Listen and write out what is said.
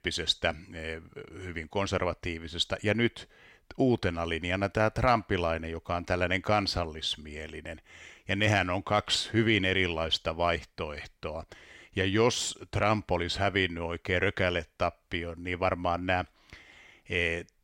hyvin konservatiivisesta. Ja nyt uutena linjana tämä Trumpilainen, joka on tällainen kansallismielinen. Ja nehän on kaksi hyvin erilaista vaihtoehtoa. Ja jos Trump olisi hävinnyt oikein rökälle tappion, niin varmaan nämä e,